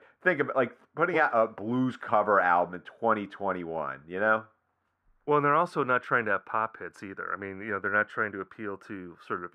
think about like putting out a blues cover album in 2021, you know well and they're also not trying to have pop hits either i mean you know they're not trying to appeal to sort of